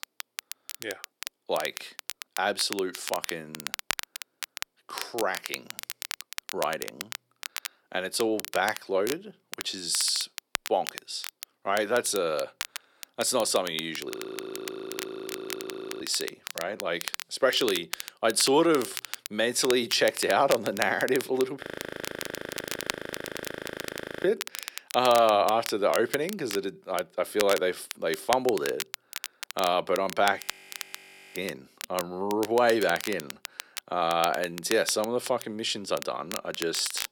Yeah. Like absolute fucking cracking writing and it's all backloaded, which is bonkers, right? That's a that's not something you usually see, right? Like especially I'd sort of mentally checked out on the narrative a little bit uh after the opening because it did, I, I feel like they've f- they fumbled it uh but i'm back in i'm r- way back in uh and yeah some of the fucking missions are done are just